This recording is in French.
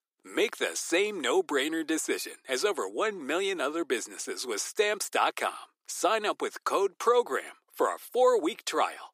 Make the same no brainer decision as over 1 million other businesses with Stamps.com. Sign up with Code Program for a four week trial,